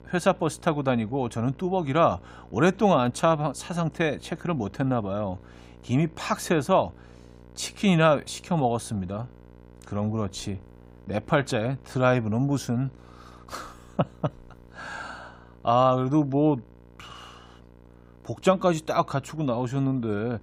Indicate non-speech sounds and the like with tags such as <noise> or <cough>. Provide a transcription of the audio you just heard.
회사 버스 타고 다니고, 저는 뚜벅이라 오랫동안 차 상태 체크를 못 했나봐요. 김미팍 세서 치킨이나 시켜 먹었습니다. 그럼 그렇지. 네팔자의 드라이브는 무슨, <laughs> 아, 그래도 뭐 복장까지 딱 갖추고 나오셨는데.